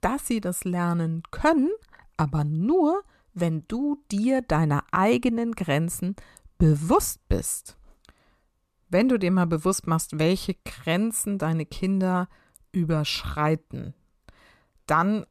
dass sie das lernen können, aber nur, wenn du dir deiner eigenen Grenzen bewusst bist. Wenn du dir mal bewusst machst, welche Grenzen deine Kinder überschreiten, dann